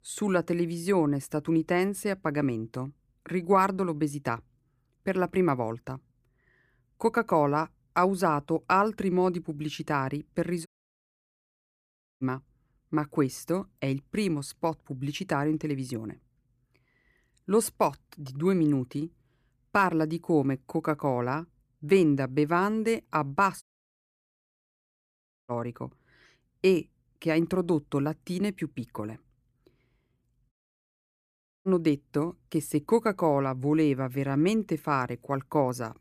sulla televisione statunitense a pagamento riguardo l'obesità per la prima volta. Coca Cola ha usato altri modi pubblicitari per risolvere prima, ma questo è il primo spot pubblicitario in televisione. Lo spot di due minuti parla di come Coca-Cola venda bevande a basso calorico e che ha introdotto lattine più piccole. hanno detto che se Coca-Cola voleva veramente fare qualcosa